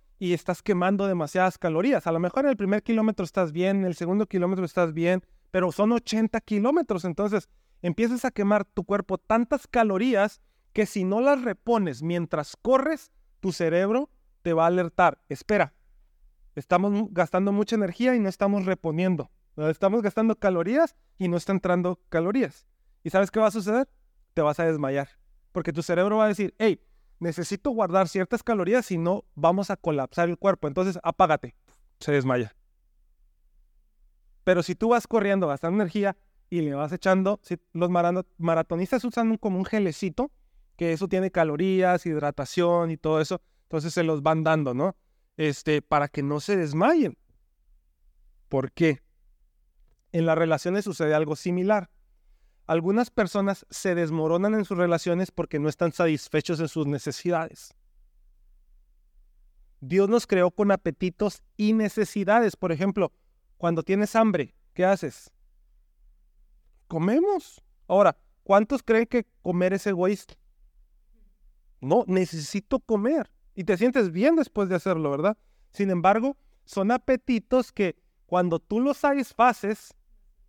y estás quemando demasiadas calorías. A lo mejor en el primer kilómetro estás bien, en el segundo kilómetro estás bien, pero son 80 kilómetros, entonces... Empiezas a quemar tu cuerpo tantas calorías que si no las repones mientras corres, tu cerebro te va a alertar. Espera. Estamos gastando mucha energía y no estamos reponiendo. Estamos gastando calorías y no está entrando calorías. ¿Y sabes qué va a suceder? Te vas a desmayar. Porque tu cerebro va a decir: ¡Hey, necesito guardar ciertas calorías, si no vamos a colapsar el cuerpo. Entonces, apágate. Se desmaya. Pero si tú vas corriendo gastando energía. Y le vas echando, los maratonistas usan como un gelecito, que eso tiene calorías, hidratación y todo eso. Entonces se los van dando, ¿no? Este, para que no se desmayen. ¿Por qué? En las relaciones sucede algo similar. Algunas personas se desmoronan en sus relaciones porque no están satisfechos en sus necesidades. Dios nos creó con apetitos y necesidades. Por ejemplo, cuando tienes hambre, ¿qué haces? Comemos. Ahora, ¿cuántos creen que comer es egoísta? No, necesito comer y te sientes bien después de hacerlo, ¿verdad? Sin embargo, son apetitos que cuando tú los haces,